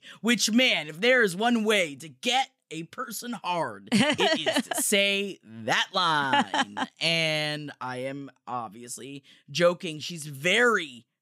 which man if there is one way to get a person hard it is to say that line and i am obviously joking she's very